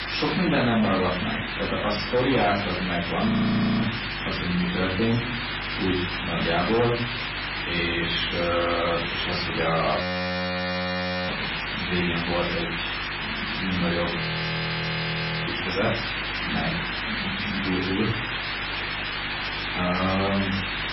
sok minden nem ragadt meg. Tehát a sztoriárk az megvan, az, hogy mi történt, úgy nagyjából, és, és, az, hogy a végén volt egy nagyobb ütközet, meg dur,